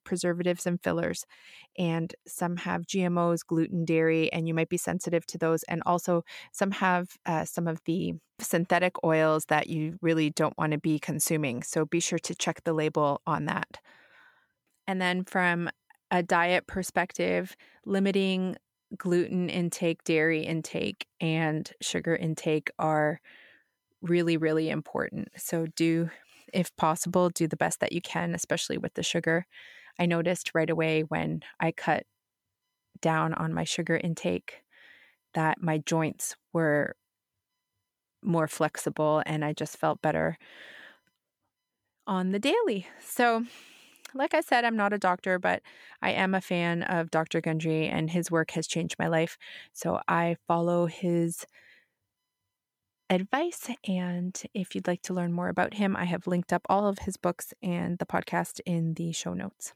preservatives and fillers, and some have GMOs, gluten, dairy, and you might be sensitive to those. And also, some have uh, some of the synthetic oils that you really don't want to be consuming. So, be sure to check the label on that. And then, from a diet perspective, limiting gluten intake, dairy intake, and sugar intake are Really, really important. So, do if possible, do the best that you can, especially with the sugar. I noticed right away when I cut down on my sugar intake that my joints were more flexible and I just felt better on the daily. So, like I said, I'm not a doctor, but I am a fan of Dr. Gundry and his work has changed my life. So, I follow his. Advice. And if you'd like to learn more about him, I have linked up all of his books and the podcast in the show notes.